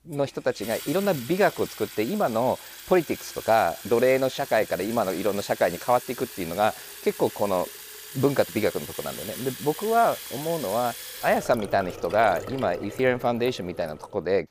の人たちがいろんな美学を作って今のポリティクスとか奴隷の社会から今のいろんな社会に変わっていくっていうのが結構この。文化とと美学のとこなんだよねで。僕は思うのは、綾ヤさんみたいな人が今、イテリアンファンデーションみたいなとこで